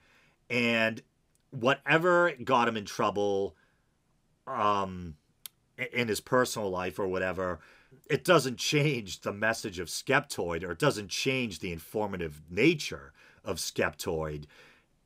and whatever got him in trouble um. In his personal life or whatever, it doesn't change the message of Skeptoid, or it doesn't change the informative nature of Skeptoid.